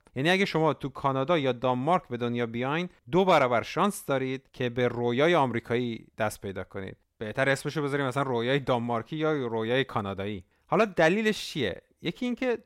یعنی اگه شما تو کانادا یا دانمارک به دنیا بیاین دو برابر شانس دارید که به رویای آمریکایی دست پیدا کنید بهتر اسمشو بذاریم مثلا رویای دانمارکی یا رویای کانادایی حالا دلیلش چیه یکی